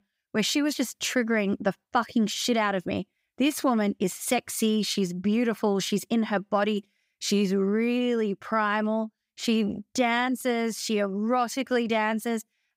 where she was just triggering the fucking shit out of me. This woman is sexy. She's beautiful. She's in her body. She's really primal. She dances. She erotically dances.